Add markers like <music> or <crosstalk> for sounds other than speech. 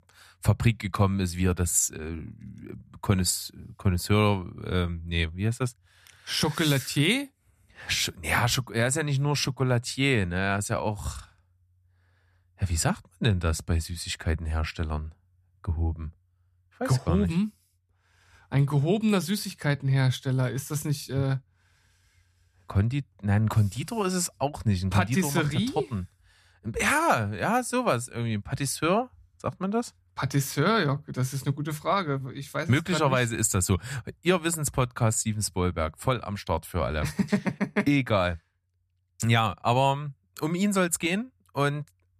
Fabrik gekommen ist, wie er das äh, Connoisseur, äh, nee, wie heißt das? Schokolatier? Ja, er ist ja nicht nur Schokolatier, ne, er ist ja auch, ja, wie sagt man denn das bei Süßigkeitenherstellern gehoben? Ich weiß gehoben. gar nicht. Ein gehobener Süßigkeitenhersteller ist das nicht? Äh Kondit, nein, ein Konditor ist es auch nicht. Patisserie? Ja, ja, sowas irgendwie. Patisseur, sagt man das? Patisseur, ja, das ist eine gute Frage. Ich weiß. Möglicherweise es nicht. ist das so. Ihr Wissenspodcast, Steven Spolberg, voll am Start für alle. <laughs> Egal. Ja, aber um ihn soll es gehen. Und